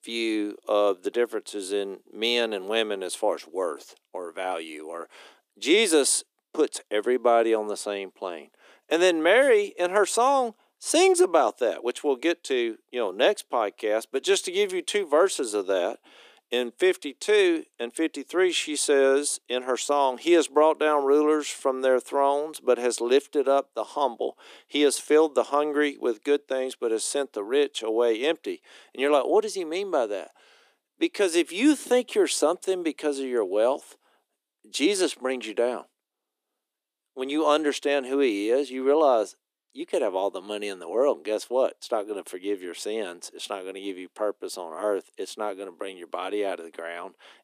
view of the differences in men and women as far as worth or value or Jesus puts everybody on the same plane. And then Mary in her song sings about that, which we'll get to, you know, next podcast, but just to give you two verses of that in 52 and 53 she says in her song, he has brought down rulers from their thrones but has lifted up the humble. He has filled the hungry with good things but has sent the rich away empty. And you're like, what does he mean by that? Because if you think you're something because of your wealth, jesus brings you down when you understand who he is you realize you could have all the money in the world guess what it's not going to forgive your sins it's not going to give you purpose on earth it's not going to bring your body out of the ground